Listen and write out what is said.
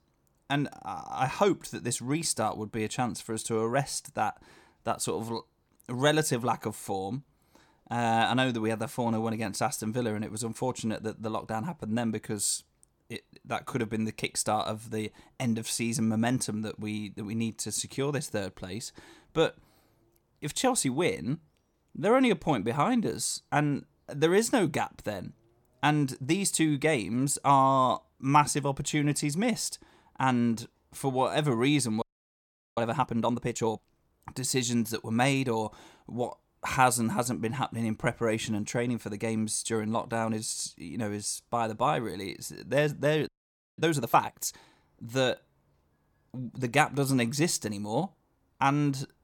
and I hoped that this restart would be a chance for us to arrest that that sort of relative lack of form. Uh, I know that we had the four 0 against Aston Villa, and it was unfortunate that the lockdown happened then because it that could have been the kickstart of the end of season momentum that we that we need to secure this third place. But if Chelsea win. They're only a point behind us, and there is no gap then. And these two games are massive opportunities missed. And for whatever reason, whatever happened on the pitch, or decisions that were made, or what has and hasn't been happening in preparation and training for the games during lockdown, is you know is by the by really. It's, they're, they're, those are the facts that the gap doesn't exist anymore, and